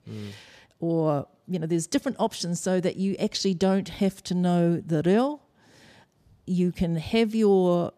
Mm. Or you know, there's different options so that you actually don't have to know the real. You can have your